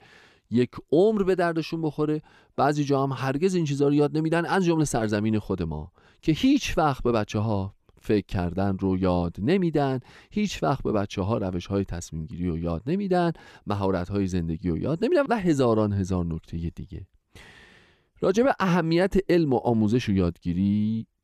یک عمر به دردشون بخوره بعضی جا هم هرگز این چیزها رو یاد نمیدن از جمله سرزمین خود ما که هیچ وقت به بچه ها فکر کردن رو یاد نمیدن هیچ وقت به بچه ها روش های تصمیم گیری رو یاد نمیدن مهارت های زندگی رو یاد نمیدن و هزاران هزار نکته دیگه راجع به اهمیت علم و آموزش و یادگیری